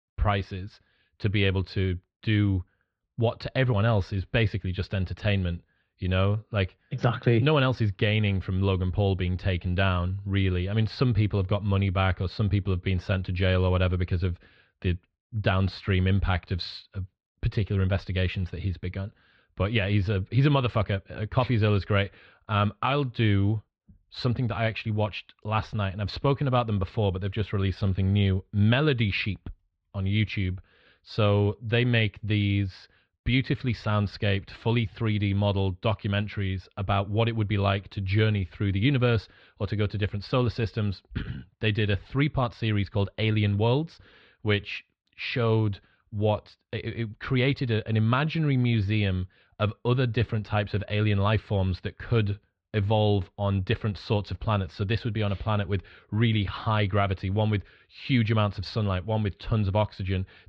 prices to be able to do what to everyone else is basically just entertainment you know like exactly no one else is gaining from logan paul being taken down really i mean some people have got money back or some people have been sent to jail or whatever because of the downstream impact of particular investigations that he's begun but yeah he's a he's a motherfucker coffeezilla's great um, i'll do something that i actually watched last night and i've spoken about them before but they've just released something new melody sheep on youtube so they make these Beautifully soundscaped, fully 3D modeled documentaries about what it would be like to journey through the universe or to go to different solar systems. They did a three part series called Alien Worlds, which showed what it it created an imaginary museum of other different types of alien life forms that could evolve on different sorts of planets. So this would be on a planet with really high gravity, one with huge amounts of sunlight, one with tons of oxygen.